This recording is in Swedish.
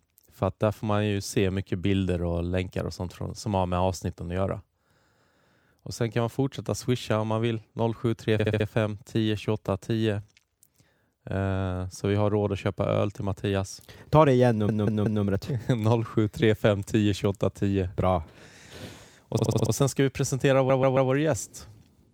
för att där får man ju se mycket bilder och länkar och sånt, från, som har med avsnittet att göra. Och Sen kan man fortsätta swisha om man vill, 0735 10 28 10. Eh, så vi har råd att köpa öl till Mattias. Ta det igen, numret. 0735 10 28 10. Bra. Och sen ska vi presentera vår gäst.